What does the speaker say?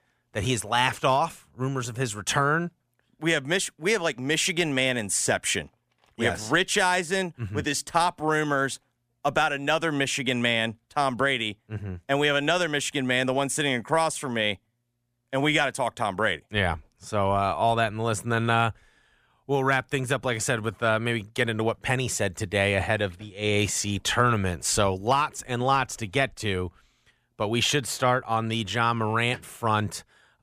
that he has laughed off, rumors of his return. We have Mich- we have like Michigan man inception. We yes. have Rich Eisen mm-hmm. with his top rumors about another Michigan man, Tom Brady. Mm-hmm. And we have another Michigan man, the one sitting across from me. And we gotta talk Tom Brady. Yeah. So uh all that in the list. And then uh we'll wrap things up like i said with uh, maybe get into what penny said today ahead of the aac tournament so lots and lots to get to but we should start on the john morant front